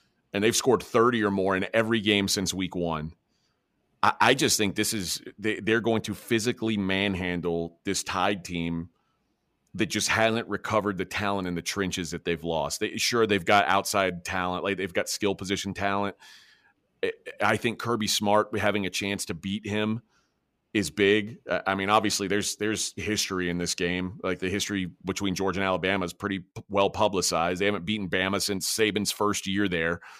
and they've scored thirty or more in every game since week one. I, I just think this is they, they're going to physically manhandle this tied team. That just haven't recovered the talent in the trenches that they've lost. They, sure they've got outside talent, like they've got skill position talent. I think Kirby Smart having a chance to beat him is big. I mean, obviously there's there's history in this game, like the history between Georgia and Alabama is pretty p- well publicized. They haven't beaten Bama since Saban's first year there,